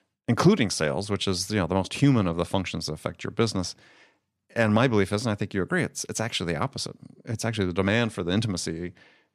including sales, which is you know, the most human of the functions that affect your business. And my belief is, and I think you agree, it's, it's actually the opposite. It's actually the demand for the intimacy